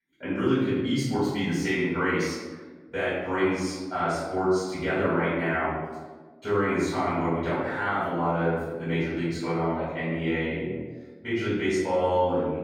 and really could esports be the saving grace that brings uh, sports together right now during this time where we don't have a lot of the major leagues going on, like NBA and Major League Baseball and